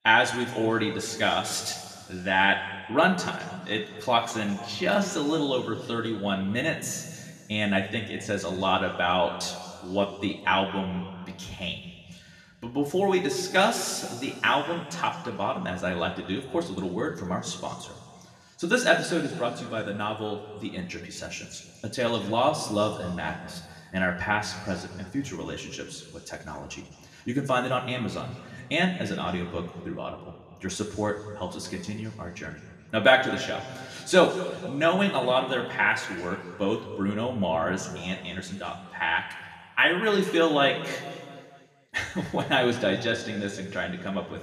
as we've already discussed that runtime it clocks in just a little over 31 minutes and i think it says a lot about what the album became but before we discuss the album top to bottom as i like to do of course a little word from our sponsor so this episode is brought to you by the novel the entropy sessions a tale of loss love and madness in our past present and future relationships with technology you can find it on amazon and as an audiobook through audible your support helps us continue our journey. Now back to the show. So, knowing a lot of their past work, both Bruno Mars and Anderson.pack, I really feel like when I was digesting this and trying to come up